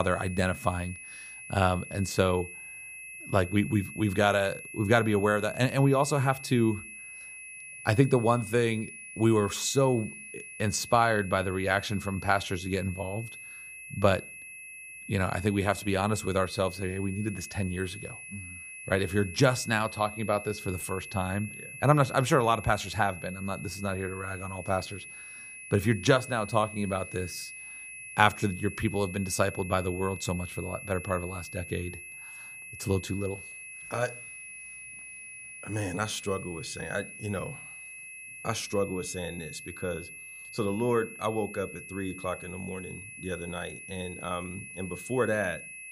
they're identifying. Um, and so, like we, we've we've got to we've got to be aware of that, and, and we also have to. I think the one thing we were so inspired by the reaction from pastors to get involved, but you know I think we have to be honest with ourselves. Say, hey, we needed this ten years ago, mm-hmm. right? If you're just now talking about this for the first time, yeah. and I'm not, I'm sure a lot of pastors have been. I'm not. This is not here to rag on all pastors, but if you're just now talking about this after your people have been discipled by the world so much for the better part of the last decade. It's a little too little. I, man, I struggle with saying. I, you know, I struggle with saying this because. So the Lord, I woke up at three o'clock in the morning the other night, and um, and before that,